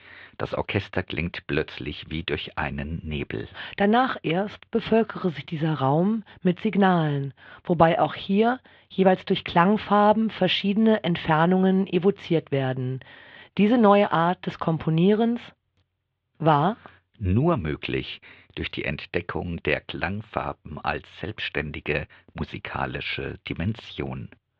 Das Orchester klingt plötzlich wie durch einen Nebel. Danach erst bevölkere sich dieser Raum mit Signalen, wobei auch hier jeweils durch Klangfarben verschiedene Entfernungen evoziert werden. Diese neue Art des Komponierens war nur möglich, durch die Entdeckung der Klangfarben als selbständige musikalische Dimension.